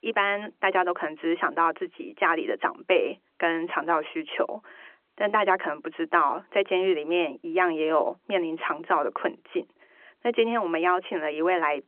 一般大家都可能只是想到自己家里的长辈跟长照需求，但大家可能不知道，在监狱里面一样也有面临长照的困境。那今天我们邀请了一位来